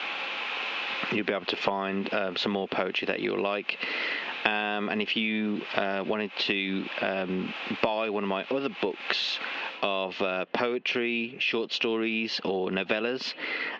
you'll be able to find um, some more poetry that you'll like. Um, and if you uh, wanted to um, buy one of my other books of uh, poetry, short stories, or novellas, uh,